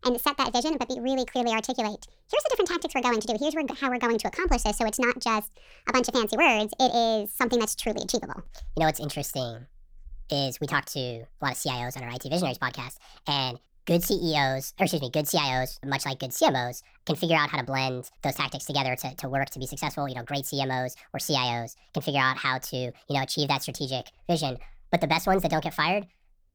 and set that vision, but be really clearly articulate. Here's the different tactics we're going to do. Here's where, how we're going to accomplish this. So it's not just a bunch of fancy words it is something that's truly achievable you know what's interesting is we talked to a lot of cios on our it visionaries podcast and good ceos or excuse me good cios much like good cmos can figure out how to blend those tactics together to, to work to be successful you know great cmos or cios can figure out how to you know achieve that strategic vision but the best ones that don't get fired